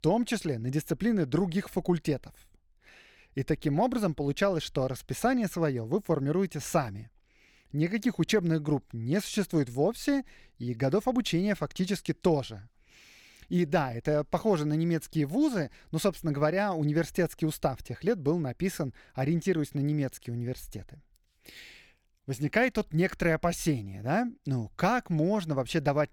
том числе на дисциплины других факультетов. И таким образом получалось, что расписание свое вы формируете сами. Никаких учебных групп не существует вовсе, и годов обучения фактически тоже. И да, это похоже на немецкие вузы, но, собственно говоря, университетский устав тех лет был написан, ориентируясь на немецкие университеты. Возникает тут некоторое опасение, да? Ну, как можно вообще